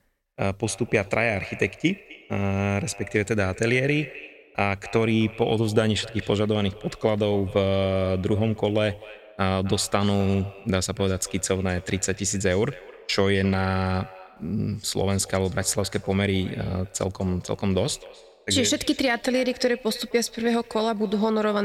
uh, postupia traja architekti, uh, respektíve teda ateliéry a ktorí po odovzdaní všetkých požadovaných podkladov v druhom kole dostanú, dá sa povedať, skicovne 30 tisíc eur, čo je na slovenské alebo bratislavské pomery celkom, celkom dosť. Takže... Čiže všetky tri ateliéry, ktoré postupia z prvého kola, budú